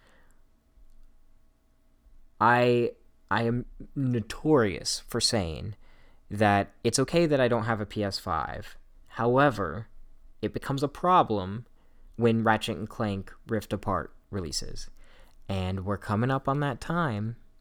I, I am notorious for saying that it's okay that I don't have a PS5, however, it becomes a problem. When Ratchet and Clank Rift Apart releases. And we're coming up on that time